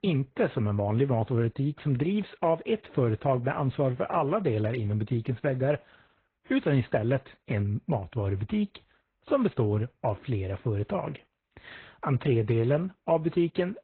inte som en vanlig matvarubutik som drivs av ett företag med ansvar för alla delar inom butikens väggar, utan istället en matvarubutik som består av flera företag. Entrédelen av butiken